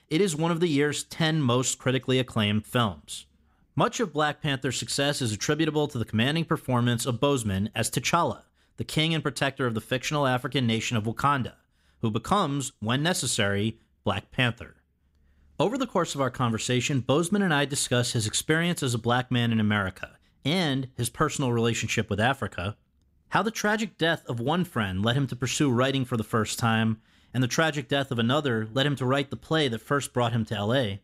it is one of the year's 10 most critically acclaimed films. Much of Black Panther's success is attributable to the commanding performance of Bozeman as T'Challa, the king and protector of the fictional African nation of Wakanda, who becomes, when necessary, Black Panther. Over the course of our conversation, Bozeman and I discuss his experience as a black man in America and his personal relationship with Africa. How the tragic death of one friend led him to pursue writing for the first time, and the tragic death of another led him to write the play that first brought him to LA.